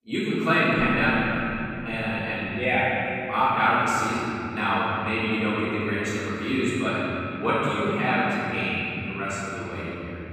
you can claim pandemic and and yeah opt out of the season now maybe you don't get the greatest of reviews but what do you have to gain the rest of the way here